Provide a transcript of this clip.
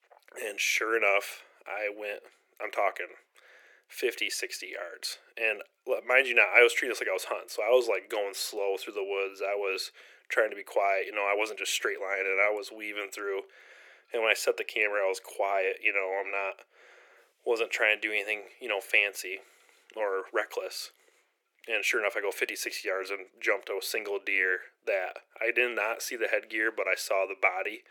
And sure enough, I went, I'm talking 50, 60 yards. And mind you not, I was treating this like I was hunting. So I was like going slow through the woods. I was trying to be quiet you know I wasn't just straight line and I was weaving through and when I set the camera I was quiet you know I'm not wasn't trying to do anything you know fancy or reckless and sure enough I go 56 yards and jumped a single deer that I did not see the headgear but I saw the body